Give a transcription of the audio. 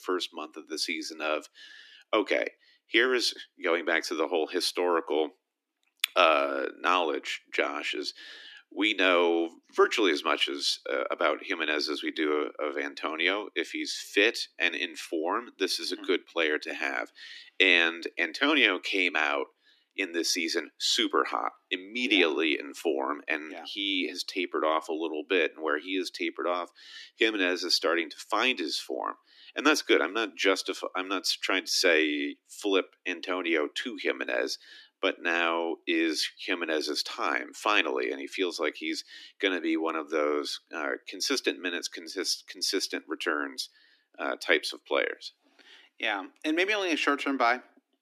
first month of the season of okay here is going back to the whole historical uh knowledge Josh is we know virtually as much as uh, about Jimenez as we do a, of Antonio. If he's fit and in form, this is a mm-hmm. good player to have. And Antonio came out in this season super hot, immediately yeah. in form, and yeah. he has tapered off a little bit. And where he has tapered off, Jimenez is starting to find his form, and that's good. I'm not justify. I'm not trying to say flip Antonio to Jimenez. But now is Jimenez's time finally, and he feels like he's going to be one of those uh, consistent minutes, consist, consistent returns uh, types of players. Yeah, and maybe only a short term buy uh,